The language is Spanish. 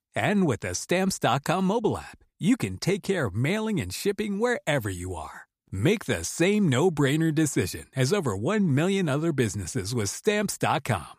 and with the Stamps.com mobile app. You can take care of mailing and shipping wherever you are. Make the same no brainer decision as over 1 million other businesses with Stamps.com.